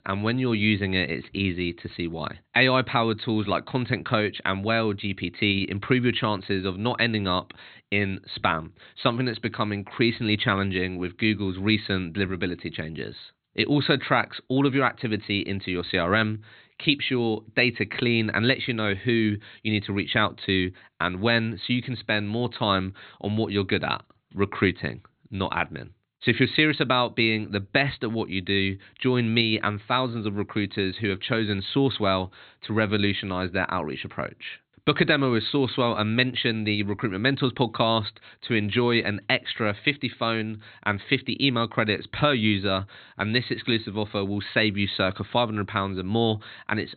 and when you're using it it's easy to see why ai-powered tools like content coach and whale gpt improve your chances of not ending up in spam something that's become increasingly challenging with google's recent deliverability changes it also tracks all of your activity into your crm keeps your data clean and lets you know who you need to reach out to and when so you can spend more time on what you're good at recruiting not admin so if you're serious about being the best at what you do join me and thousands of recruiters who have chosen sourcewell to revolutionize their outreach approach book a demo with sourcewell and mention the recruitment mentors podcast to enjoy an extra 50 phone and 50 email credits per user and this exclusive offer will save you circa 500 pounds and more and it's